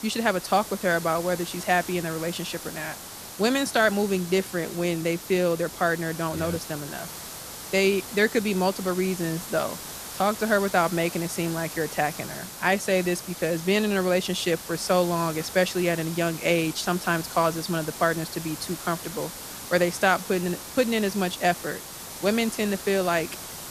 you should have a talk with her about whether she's happy in the relationship or not women start moving different when they feel their partner don't yeah. notice them enough they, there could be multiple reasons, though. Talk to her without making it seem like you're attacking her. I say this because being in a relationship for so long, especially at a young age, sometimes causes one of the partners to be too comfortable, where they stop putting in, putting in as much effort. Women tend to feel like